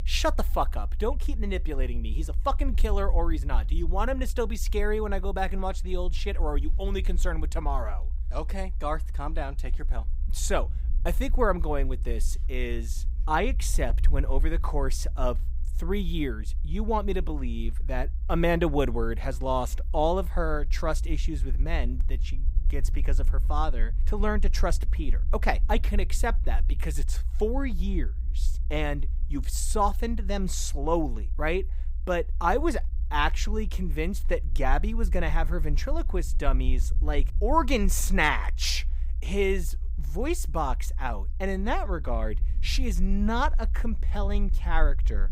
shut the fuck up. Don't keep manipulating me. He's a fucking killer or he's not. Do you want him to still be scary when I go back and watch the old shit, or are you only concerned with tomorrow? Okay, Garth, calm down. Take your pill. So, I think where I'm going with this is I accept when over the course of Three years, you want me to believe that Amanda Woodward has lost all of her trust issues with men that she gets because of her father to learn to trust Peter. Okay, I can accept that because it's four years and you've softened them slowly, right? But I was actually convinced that Gabby was going to have her ventriloquist dummies like organ snatch his. Voice box out. And in that regard, she is not a compelling character